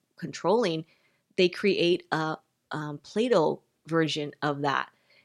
controlling, they create a um, Play Doh version of that,